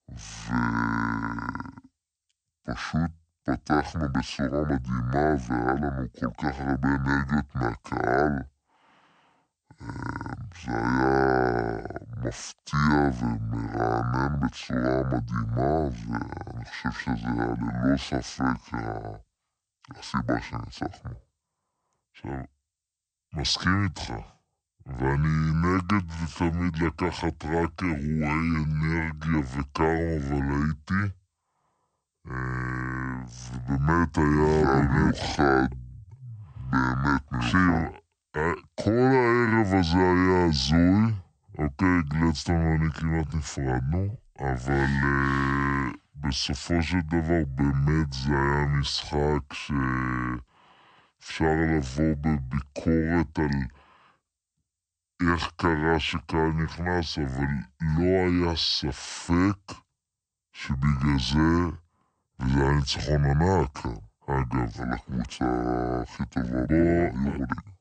ופשוט פתחנו בצורה מדהימה, והיה לנו כל כך הרבה אנרגיות מהקהל. זה היה מפתיע ומרענן בצורה מדהימה, ואני חושב שזה היה ללא ספק הסיבה שניצחנו. עכשיו, מסכים איתך, ואני נגד תמיד לקחת רק אירועי אנרגיה וקרמה, אבל הייתי... ובאמת היה, זה היה מיוחד, באמת מיוחד. שיש, כל הערב הזה היה הזוי, אוקיי, גלדסטון ואני כמעט נפרדנו, אבל בסופו של דבר באמת זה היה משחק שאפשר לבוא בביקורת על איך קרה שקהל נכנס, אבל לא היה ספק שבגלל זה, וזה היה ניצחון ענק, אגב. על הקבוצה הכי טובה ביורוליג.